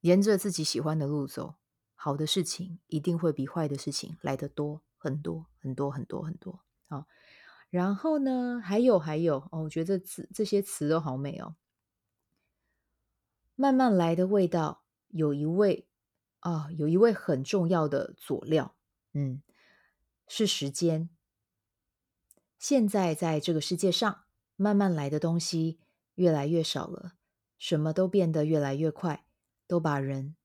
沿着自己喜欢的路走。好的事情一定会比坏的事情来的多很多很多很多很多啊、哦！然后呢，还有还有哦，我觉得这这些词都好美哦。慢慢来的味道，有一位啊、哦，有一位很重要的佐料，嗯，是时间。现在在这个世界上，慢慢来的东西越来越少了，什么都变得越来越快。都把人